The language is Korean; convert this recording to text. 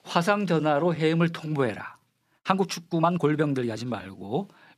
화상 전화로 해임을 통보해라. 한국 축구만 골병들리하지 말고